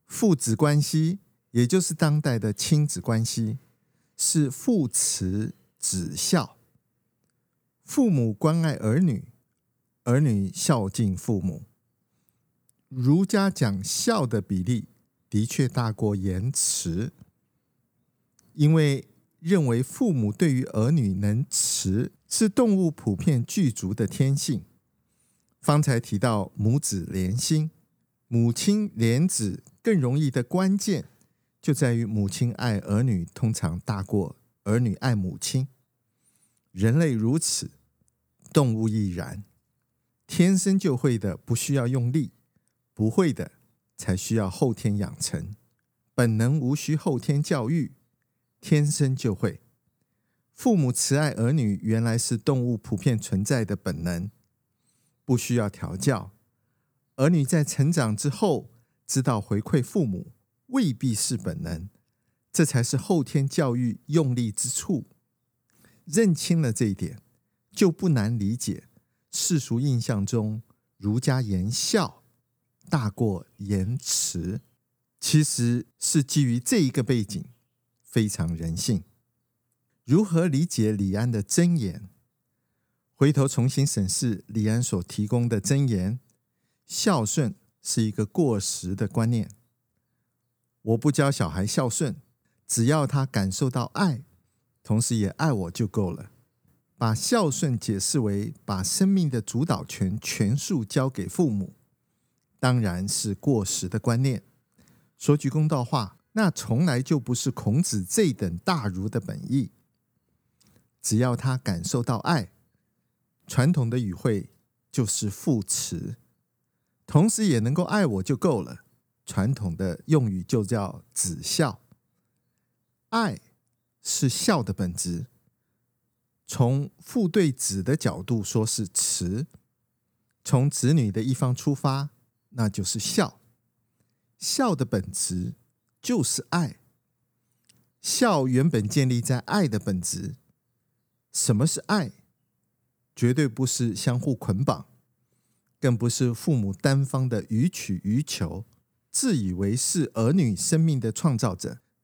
父子关系，也就是当代的亲子关系，是父慈子孝，父母关爱儿女。儿女孝敬父母，儒家讲孝的比例的确大过言辞因为认为父母对于儿女能持是动物普遍具足的天性。方才提到母子连心，母亲连子更容易的关键，就在于母亲爱儿女通常大过儿女爱母亲，人类如此，动物亦然。天生就会的不需要用力，不会的才需要后天养成。本能无需后天教育，天生就会。父母慈爱儿女，原来是动物普遍存在的本能，不需要调教。儿女在成长之后知道回馈父母，未必是本能，这才是后天教育用力之处。认清了这一点，就不难理解。世俗印象中，儒家言孝大过言慈，其实是基于这一个背景，非常人性。如何理解李安的真言？回头重新审视李安所提供的真言：孝顺是一个过时的观念。我不教小孩孝顺，只要他感受到爱，同时也爱我就够了。把孝顺解释为把生命的主导权全数交给父母，当然是过时的观念。说句公道话，那从来就不是孔子这等大儒的本意。只要他感受到爱，传统的语汇就是父慈，同时也能够爱我就够了。传统的用语就叫子孝。爱是孝的本质。从父对子的角度说是慈，从子女的一方出发那就是孝。孝的本质就是爱，孝原本建立在爱的本质。什么是爱？绝对不是相互捆绑，更不是父母单方的予取予求，自以为是儿女生命的创造者